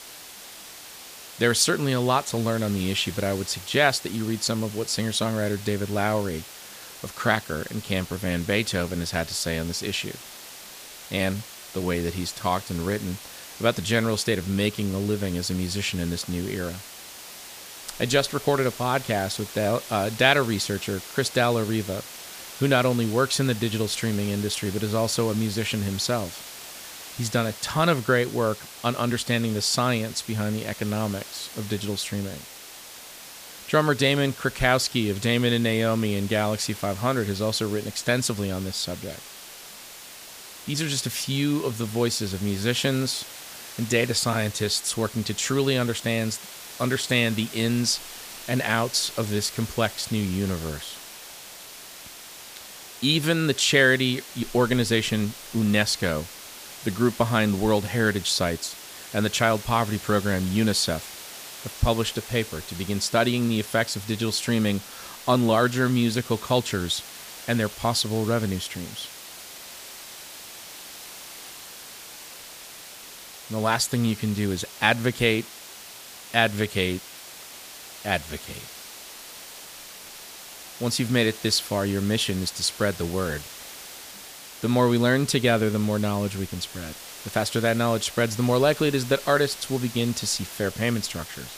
There is certainly a lot to learn on the issue, but I would suggest that you read some of what singer-songwriter David Lowry. Of Cracker and Camper Van Beethoven has had to say on this issue, and the way that he's talked and written about the general state of making a living as a musician in this new era. I just recorded a podcast with data researcher Chris Dallariva, who not only works in the digital streaming industry, but is also a musician himself. He's done a ton of great work on understanding the science behind the economics of digital streaming. Drummer Damon Krakowski of Damon & Naomi and Galaxy 500 has also written extensively on this subject. These are just a few of the voices of musicians and data scientists working to truly understand, understand the ins and outs of this complex new universe. Even the charity organization UNESCO, the group behind World Heritage Sites, and the child poverty program UNICEF have published a paper to begin studying the effects of digital streaming on larger musical cultures and their possible revenue streams. And the last thing you can do is advocate, advocate, advocate. Once you've made it this far, your mission is to spread the word. The more we learn together, the more knowledge we can spread. The faster that knowledge spreads, the more likely it is that artists will begin to see fair payment structures.